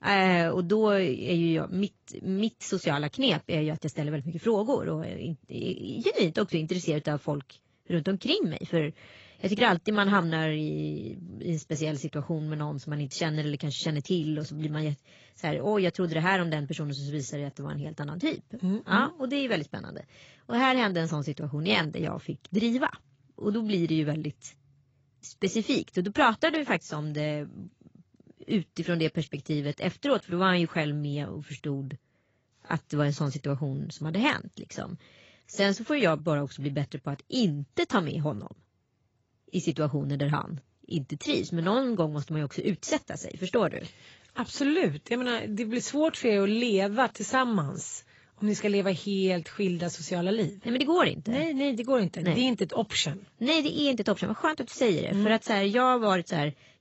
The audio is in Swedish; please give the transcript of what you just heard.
och då är ju jag, mitt, mitt sociala knep är ju att jag ställer väldigt mycket frågor och är, är och intresserad av folk runt omkring mig. För jag tycker alltid man hamnar i, i en speciell situation med någon som man inte känner eller kanske känner till. Och så blir man såhär, oh, jag trodde det här om den personen så visar det att det var en helt annan typ. Mm, ja, och det är väldigt spännande. Och här hände en sån situation igen där jag fick driva. Och då blir det ju väldigt specifikt. Och då pratade vi faktiskt om det utifrån det perspektivet efteråt. För då var han ju själv med och förstod att det var en sån situation som hade hänt. Liksom. Sen så får jag bara också bli bättre på att inte ta med honom i situationer där han inte trivs. Men någon gång måste man ju också utsätta sig. Förstår du? Absolut. Jag menar, det blir svårt för er att leva tillsammans. Om ni ska leva helt skilda sociala liv. Nej, men det går inte. Nej, nej det går inte. Nej. Det är inte ett option. Nej, det är inte ett option. Vad skönt att du säger det. Mm. För att så här, Jag har varit så här,